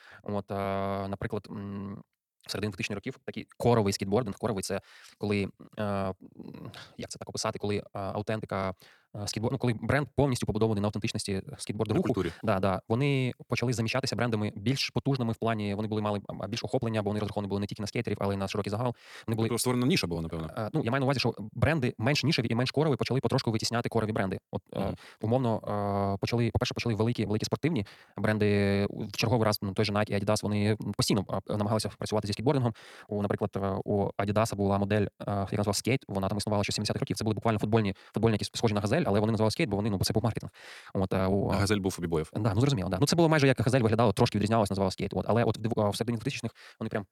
От, наприклад. В середині 2000 х років такий коровий скітбординг, коровий це коли, як це так описати, коли аутентика. Скітбор... ну, коли бренд повністю побудований на автентичності скейтборд на руху, культурі. Так, да, да, вони почали заміщатися брендами більш потужними в плані, вони були мали більш охоплення, бо вони розраховані були не тільки на скейтерів, але й на широкий загал. Вони були... тобто створена ніша була, напевно. Ну, я маю на увазі, що бренди менш нішеві і менш корові почали потрошку витісняти корові бренди. От е, умовно е, почали. По-перше, почали великі великі спортивні бренди в черговий раз ну, той же Nike і Adidas, Вони постійно е, намагалися працювати зі скітбордингом. У, наприклад, е, у Adidas була модель, е, як називалася Skate, Вона там існувала ще з 70-х років. Це були буквально футбольні, футбольні якісь схожі на газель, але вони називали Skate, бо вони, ну бо це був маркетинг. От, у... А Газель був бібоєв. да, Ну зрозуміло, да. ну це було майже як газель виглядало, трошки відрізнялось, називалося «скейт». От. Але от в див в середині 2000 х вони прям